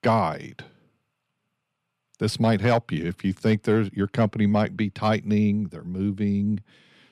guide. This might help you if you think there's your company might be tightening, they're moving,